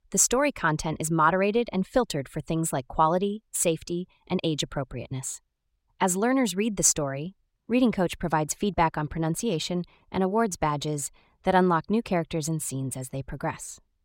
The story content is moderated and filtered for things like quality, safety, and age appropriateness. As learners read the story, Reading Coach provides feedback on pronunciation and awards badges that unlock new characters and scenes as they progress.